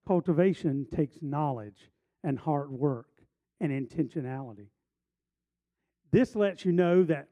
Cultivation takes knowledge and hard work and intentionality. This lets you know that